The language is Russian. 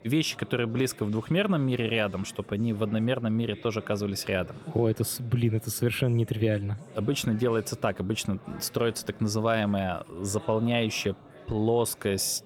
вещи, которые близко в двухмерном мире рядом, чтобы они в одномерном мире тоже оказывались рядом. О, это, блин, это совершенно нетривиально. Обычно делается так, обычно строится так называемая заполняющая